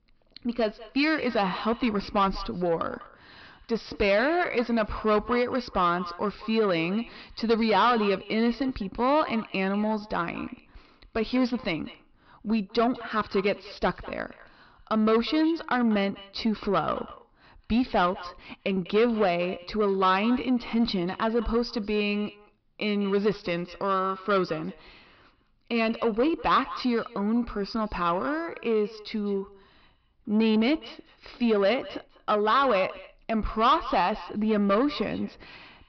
Because fear is a healthy response to war. Despair is an appropriate response or feeling to the reality of innocent people and animals dying. But here's the thing we don't have to get stuck there. Emotions are meant to flow. Be felt and give way to aligned intention as opposed to being in resistance or frozen. And a way back to your own personal power is to name it, feel it, allow it, and process the emotions